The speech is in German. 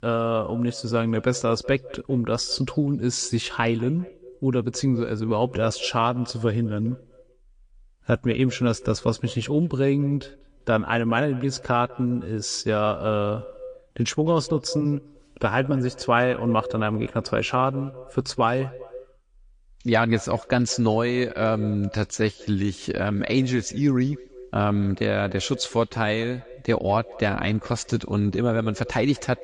äh, um nicht zu sagen der beste Aspekt, um das zu tun, ist sich heilen oder beziehungsweise überhaupt erst Schaden zu verhindern. Hat mir eben schon das, das, was mich nicht umbringt. Dann eine meiner Lieblingskarten ist ja äh, den Schwung ausnutzen. Da hält man sich zwei und macht dann einem Gegner zwei Schaden für zwei. Ja und jetzt auch ganz neu ähm, tatsächlich ähm, Angels Eerie. Ähm, der, der Schutzvorteil, der Ort, der einkostet kostet und immer wenn man verteidigt hat,